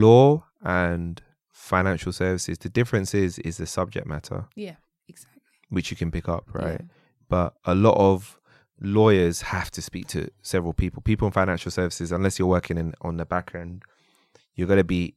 Law and Financial services. The difference is is the subject matter. Yeah, exactly. Which you can pick up, right? Yeah. But a lot of lawyers have to speak to several people. People in financial services, unless you're working in on the background you're gonna be